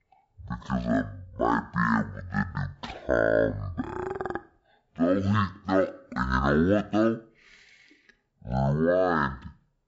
because i might be able to do combat though he no you know what though rewind